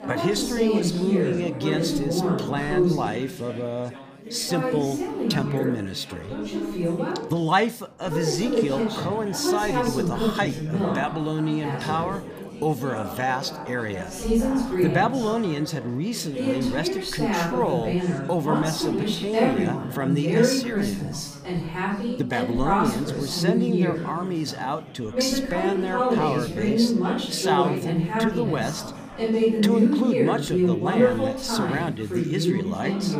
but history was moving against his planned life of a simple temple ministry. The life of Ezekiel coincided with the height of Babylonian power over a vast area. The Babylonians had recently wrested control over Mesopotamia from the Assyrians. The Babylonians were sending their armies out to expand their power base south and to the west, to include much of the land that surrounded the Israelites.